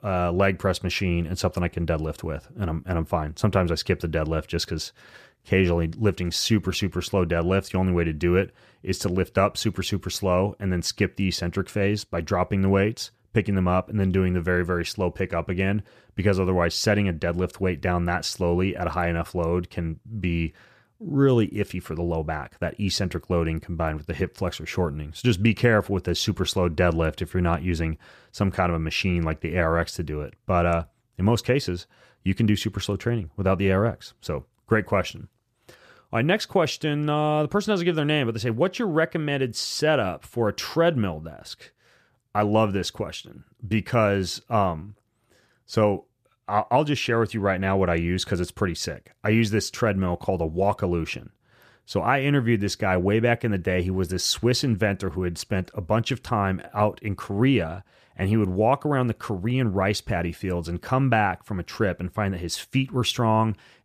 uh, leg press machine, and something I can deadlift with. And I'm, and I'm fine. Sometimes I skip the deadlift just because occasionally lifting super, super slow, deadlifts, The only way to do it is to lift up super, super slow, and then skip the eccentric phase by dropping the weights. Picking them up and then doing the very, very slow pick up again because otherwise setting a deadlift weight down that slowly at a high enough load can be really iffy for the low back. That eccentric loading combined with the hip flexor shortening. So just be careful with a super slow deadlift if you're not using some kind of a machine like the ARX to do it. But uh, in most cases, you can do super slow training without the ARX. So great question. All right, next question. Uh, the person doesn't give their name, but they say, What's your recommended setup for a treadmill desk? I love this question because, um, so I'll just share with you right now what I use because it's pretty sick. I use this treadmill called a walk illusion. So I interviewed this guy way back in the day. He was this Swiss inventor who had spent a bunch of time out in Korea and he would walk around the Korean rice paddy fields and come back from a trip and find that his feet were strong